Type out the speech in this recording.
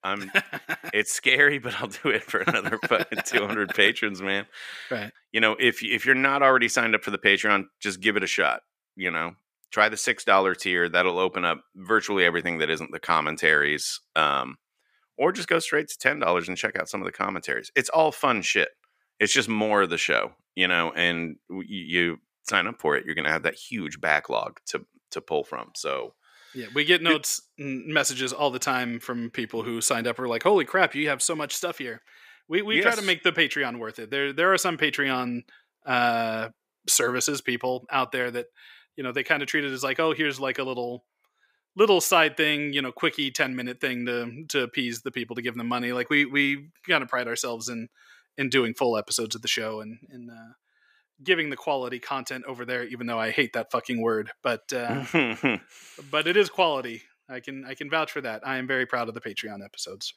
i'm it's scary but i'll do it for another 200 patrons man you know if, if you're not already signed up for the patreon just give it a shot you know try the six dollar tier that'll open up virtually everything that isn't the commentaries Um, or just go straight to ten dollars and check out some of the commentaries it's all fun shit it's just more of the show you know and w- you sign up for it you're gonna have that huge backlog to to pull from so yeah, we get notes and messages all the time from people who signed up. We're like, Holy crap, you have so much stuff here. We we yes. try to make the Patreon worth it. There there are some Patreon uh services people out there that, you know, they kinda treat it as like, Oh, here's like a little little side thing, you know, quickie ten minute thing to to appease the people to give them money. Like we we kind of pride ourselves in in doing full episodes of the show and and. uh giving the quality content over there even though i hate that fucking word but uh but it is quality i can i can vouch for that i am very proud of the patreon episodes